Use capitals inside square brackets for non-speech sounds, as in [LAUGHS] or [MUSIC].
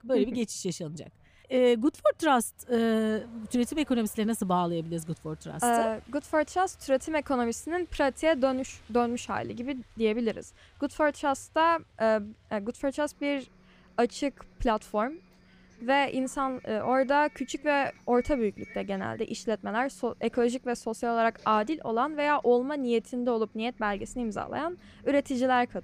böyle [LAUGHS] bir geçiş yaşanacak e, Good for Trust e, türetim ekonomisine nasıl bağlayabiliriz Good for Trust e, Good for Trust türetim ekonomisinin pratiğe dönüş dönmüş hali gibi diyebiliriz Good for Trust'ta e, Good for Trust bir açık platform ve insan e, orada küçük ve orta büyüklükte genelde işletmeler so, ekolojik ve sosyal olarak adil olan veya olma niyetinde olup niyet belgesini imzalayan üreticiler